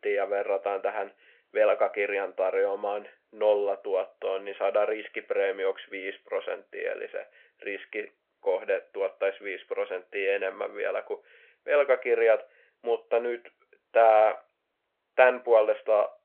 ja verrataan tähän velkakirjan tarjoamaan nolla tuottoon, niin saadaan riskipreemioksi 5 prosenttia, eli se riskikohde tuottaisi 5 prosenttia enemmän vielä kuin velkakirjat, mutta nyt tämä, tämän puolesta